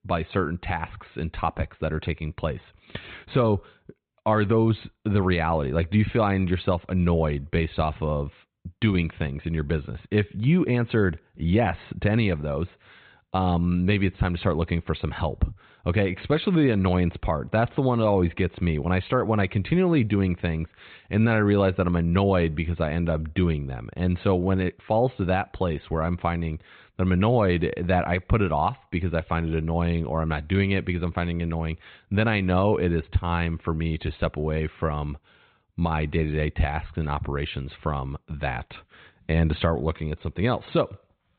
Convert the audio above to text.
by certain tasks and topics that are taking place so are those the reality like do you find yourself annoyed based off of doing things in your business if you answered yes to any of those um, maybe it's time to start looking for some help. Okay. Especially the annoyance part. That's the one that always gets me when I start, when I continually doing things and then I realize that I'm annoyed because I end up doing them. And so when it falls to that place where I'm finding that I'm annoyed that I put it off because I find it annoying or I'm not doing it because I'm finding it annoying, then I know it is time for me to step away from my day to day tasks and operations from that and to start looking at something else. So.